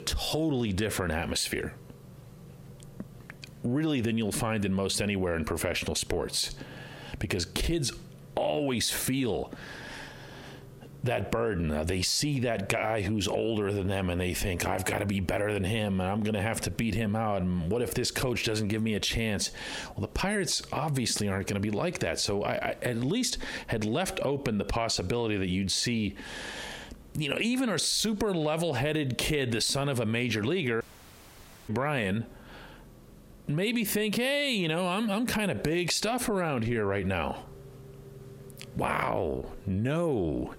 totally different atmosphere. Really, than you'll find in most anywhere in professional sports. Because kids always feel that burden. Uh, they see that guy who's older than them and they think I've got to be better than him and I'm going to have to beat him out. and What if this coach doesn't give me a chance? Well, the Pirates obviously aren't going to be like that. So I, I at least had left open the possibility that you'd see you know, even a super level-headed kid, the son of a major leaguer Kibrian, maybe think, "Hey, you know, I'm I'm kind of big stuff around here right now." Wow no